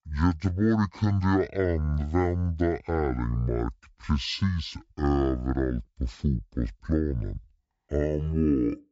Göteborg kunde jag använda Erlingmark precis överallt på fotbollsplanen. Han var